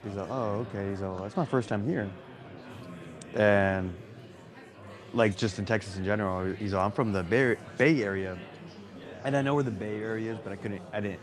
like, "Oh, okay." He's like, well, "That's my first time here." And like, just in Texas in general, he's like, "I'm from the Bay, Bay Area," and I know where the Bay Area is, but I couldn't, I didn't